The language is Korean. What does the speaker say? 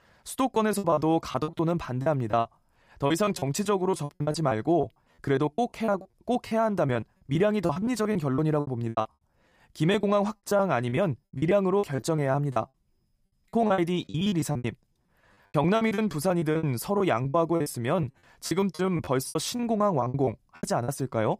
수도권에서 봐도 가덕도는 반대합니다. 더 이상 정치적으로 접근하지 말고 그래도 꼭 해야 꼭 해야 한다면 미량이 더 합리적인 결론이라고 봅니다. 김해공항 확장 아니면 미량으로 결정해야 합니다. 콩아이디 2123님 경남이든 부산이든 서로 양보하고 했으면 지금쯤 벌써 신공항 완공하지 않았을까요?